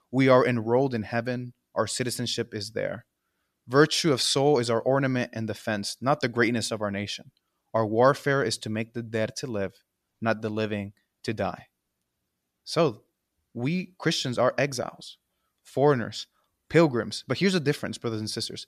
we are enrolled in heaven our citizenship is there virtue of soul is our ornament and defence not the greatness of our nation our warfare is to make the dead to live not the living to die. so we christians are exiles foreigners pilgrims but here's the difference brothers and sisters